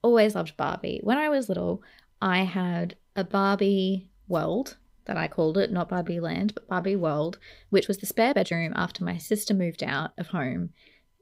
always loved Barbie. When I was little, I had a Barbie world that I called it, not Barbie Land, but Barbie World, which was the spare bedroom after my sister moved out of home.